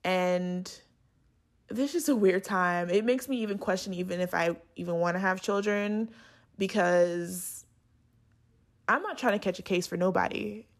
and this is a weird time. It makes me even question even if I even want to have children, because I'm not trying to catch a case for nobody.